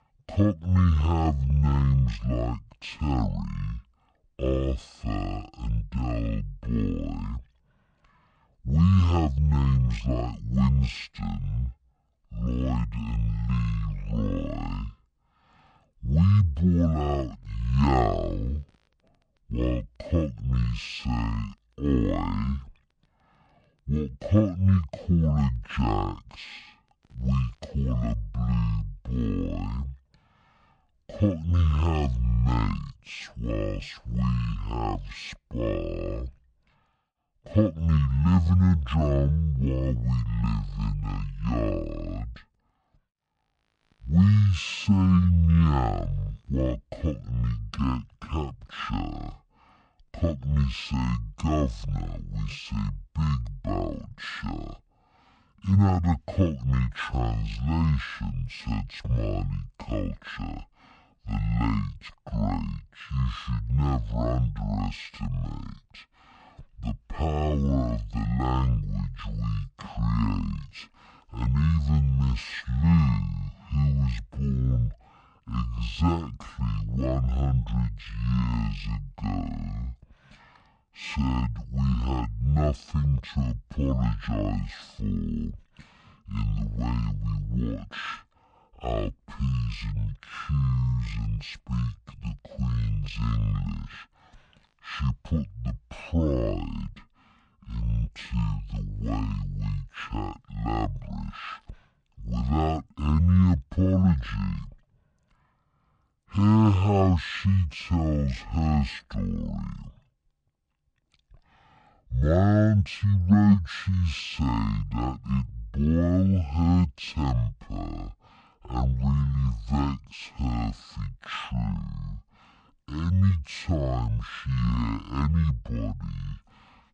Cockney have names like Terry, Arthur, and Del Boy. We have names like Winston, Lloyd, and Lee Roy. We ball out Yao, while cockney say oi what cockney call a jacks we call a blue boy cockney have mates whilst we have spar cockney live in a drum while we live in a yard we say nyam while cockney get capture cockney say governor, we say big boucher in a Cockney translation, said Smiley Culture, the late great, you should never underestimate the power of the language we create. And even Miss Lou, who was born exactly 100 years ago, said we had nothing to apologise for in the way we watch our P's and Q's and speak the Queen's English. She put the pride into the way we chat labrish, without any apology. Hear how she tells her story. My auntie wrote she say that it boil her temper and really vex her for true any time she hear anybody